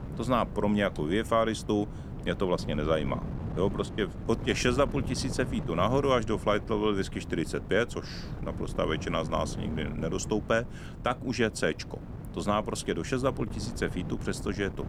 To zná pro mě jako VFRistu, mě to vlastně nezajímá. Jo, prostě od těch 6,5 tisíce feetů nahoru až do flight level 45, což naprostá většina z nás nikdy nedostoupe, tak už je Cčko. To zná prostě do 6,5 tisíce feetů, přestože je to